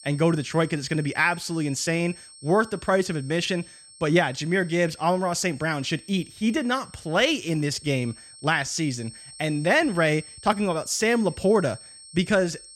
and go to detroit because it's going to be absolutely insane worth the price of admission but yeah jameer gibbs almunras saint brown should eat he did not play in this game last season and then ray talking about sam laporta because